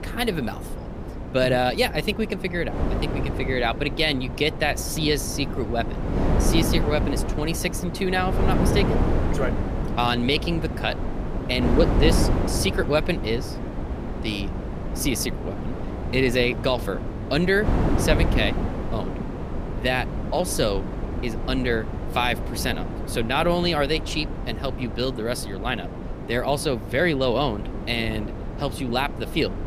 Kind of a mouthful. But uh yeah, I think we can figure it out. I think we can figure it out. But again, you get that CS secret weapon. See secret weapon is 26 and 2 now, if I'm not mistaken. That's right. On making the cut. And what this secret weapon is, the CS secret weapon, it is a golfer under 7k owned that also is under five percent owned. So not only are they cheap and help you build the rest of your lineup. They're also very low-owned and helps you lap the field